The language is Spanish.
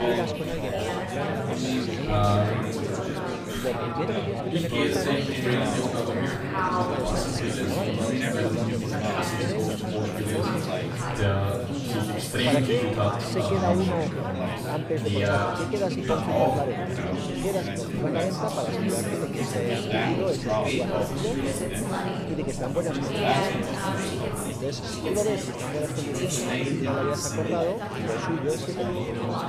quedas con alguien para comprar una cosa de segunda mano, lo primero que tienes que tener claro es que estás dispuesto a comprar esa cosa de segunda mano, máxime cuando has demostrado interés, has visto las fotos y demás. ¿Para qué se queda uno antes de... O sea, ¿por qué quedas y confirmas la venta? Pues tú quedas y confirmas la venta para asegurarte de que ese artículo es el que tú has pedido y de que está en buenas condiciones. Entonces, si tú lo ves y está en buenas condiciones, el precio ya lo habías acordado, lo suyo es que te lo lleves,